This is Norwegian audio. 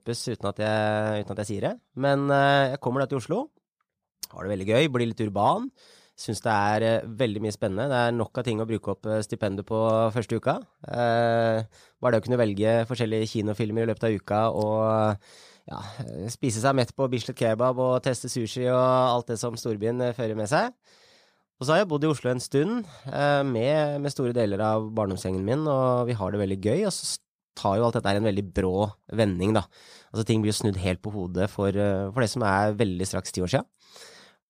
uten at jeg, uten at jeg sier det. Men eh, jeg kommer da til Oslo. Har det veldig gøy, blir litt urban. Syns det er eh, veldig mye spennende. Det er nok av ting å bruke opp stipendet på første uka. Eh, bare det å kunne velge forskjellige kinofilmer i løpet av uka og ja, spise seg mett på Bislett kebab og teste sushi og alt det som storbyen fører med seg. Og så har jeg bodd i Oslo en stund eh, med, med store deler av barndomssengen min, og vi har det veldig gøy. og